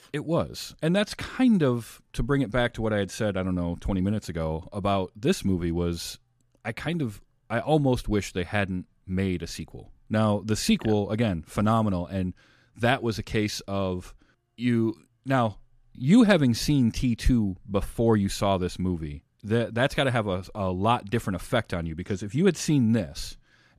it was. and that's kind of to bring it back to what i had said, i don't know 20 minutes ago, about this movie was, i kind of, i almost wish they hadn't made a sequel. Now the sequel, yeah. again, phenomenal. And that was a case of you now, you having seen T2 before you saw this movie, that that's gotta have a, a lot different effect on you. Because if you had seen this